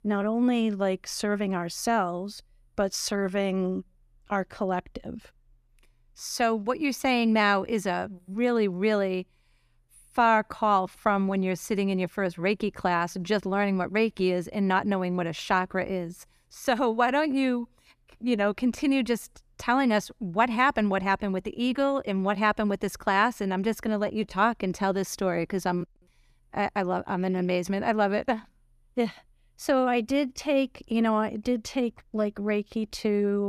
not only like serving ourselves, but serving our collective. So, what you're saying now is a really, really far call from when you're sitting in your first reiki class just learning what reiki is and not knowing what a chakra is so why don't you you know continue just telling us what happened what happened with the eagle and what happened with this class and i'm just going to let you talk and tell this story because i'm I, I love i'm in amazement i love it yeah so i did take you know i did take like reiki to